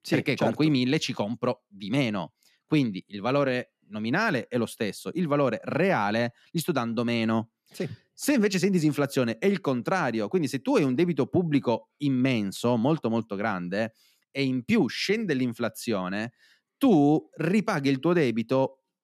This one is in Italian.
sì, perché certo. con quei 1000 ci compro di meno. Quindi il valore nominale è lo stesso, il valore reale gli sto dando meno. Sì. Se invece sei in disinflazione, è il contrario. Quindi se tu hai un debito pubblico immenso, molto, molto grande, e in più scende l'inflazione, tu ripaghi il tuo debito.